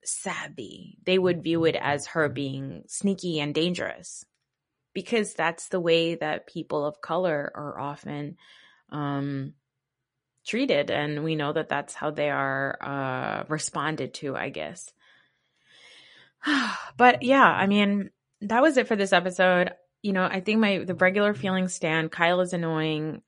savvy. they would view it as her being sneaky and dangerous because that's the way that people of color are often um treated, and we know that that's how they are uh, responded to, I guess. but yeah, I mean that was it for this episode. You know, I think my the regular feelings stand. Kyle is annoying.